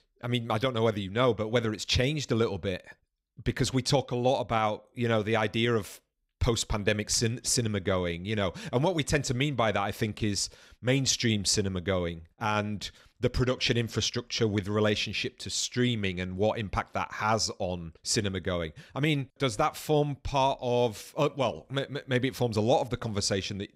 I mean, I don't know whether you know, but whether it's changed a little bit because we talk a lot about, you know, the idea of. Post pandemic cin- cinema going, you know, and what we tend to mean by that, I think, is mainstream cinema going and the production infrastructure with relationship to streaming and what impact that has on cinema going. I mean, does that form part of, uh, well, m- m- maybe it forms a lot of the conversation that,